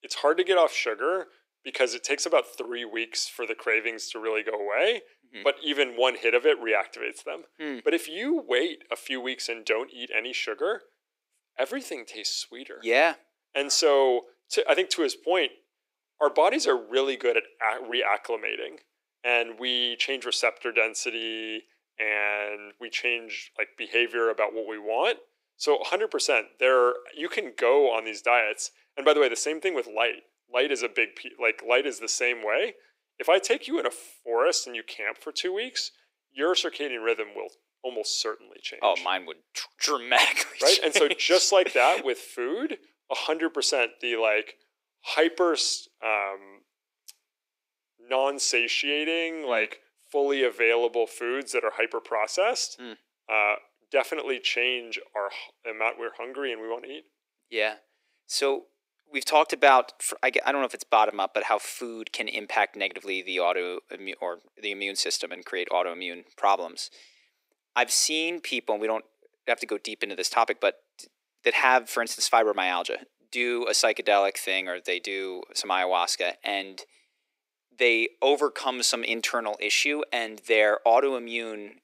it's hard to get off sugar because it takes about three weeks for the cravings to really go away, mm-hmm. but even one hit of it reactivates them. Mm. But if you wait a few weeks and don't eat any sugar, everything tastes sweeter. Yeah, and so to, I think to his point, our bodies are really good at reacclimating, and we change receptor density and we change like behavior about what we want. So, hundred percent, there you can go on these diets. And by the way, the same thing with light. Light is a big, like light is the same way. If I take you in a forest and you camp for two weeks, your circadian rhythm will almost certainly change. Oh, mine would tr- dramatically right? change. Right. And so, just like that with food, 100% the like hyper, um, non satiating, mm. like fully available foods that are hyper processed mm. uh, definitely change our amount we're hungry and we want to eat. Yeah. So, we've talked about i don't know if it's bottom up but how food can impact negatively the autoimmune or the immune system and create autoimmune problems i've seen people and we don't have to go deep into this topic but that have for instance fibromyalgia do a psychedelic thing or they do some ayahuasca and they overcome some internal issue and their autoimmune